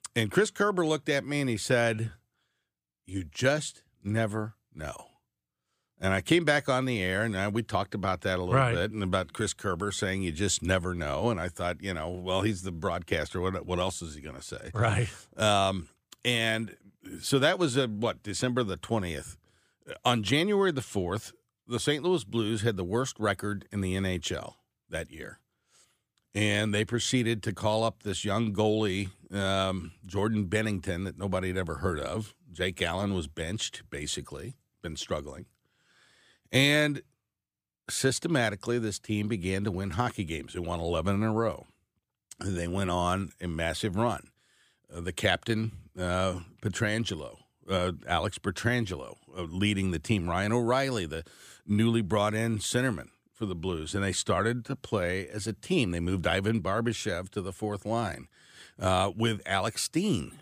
And Chris Kerber looked at me and he said. You just never know. And I came back on the air and I, we talked about that a little right. bit and about Chris Kerber saying, You just never know. And I thought, you know, well, he's the broadcaster. What, what else is he going to say? Right. Um, and so that was uh, what, December the 20th. On January the 4th, the St. Louis Blues had the worst record in the NHL that year. And they proceeded to call up this young goalie. Um, Jordan Bennington, that nobody had ever heard of. Jake Allen was benched, basically, been struggling, and systematically, this team began to win hockey games. They won eleven in a row. And they went on a massive run. Uh, the captain, uh, Petrangelo, uh, Alex Petrangelo, uh, leading the team. Ryan O'Reilly, the newly brought in centerman for the Blues, and they started to play as a team. They moved Ivan Barbashev to the fourth line. Uh, with Alex Steen